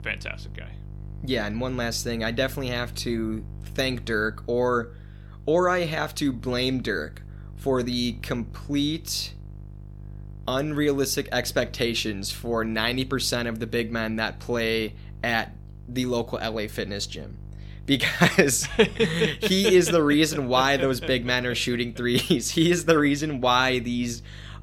fantastic guy yeah and one last thing I definitely have to thank Dirk or or I have to blame Dirk for the complete Unrealistic expectations for 90% of the big men that play at the local LA fitness gym because he is the reason why those big men are shooting threes. He is the reason why these